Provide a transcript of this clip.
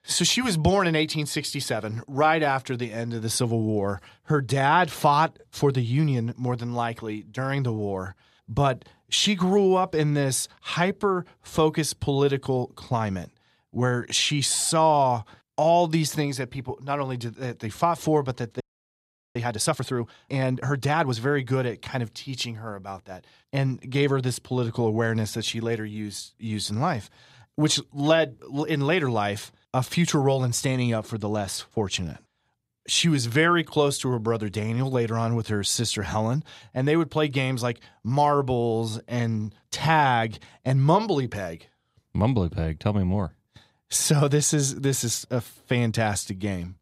so she was born in 1867, right after the end of the Civil War. Her dad fought for the Union more than likely during the war, but she grew up in this hyper focused political climate where she saw all these things that people not only did that they fought for, but that they had to suffer through. And her dad was very good at kind of teaching her about that and gave her this political awareness that she later used, used in life, which led in later life. A future role in standing up for the less fortunate. She was very close to her brother Daniel later on with her sister Helen, and they would play games like Marbles and Tag and Mumbly Peg. Mumbly peg, tell me more. So this is this is a fantastic game.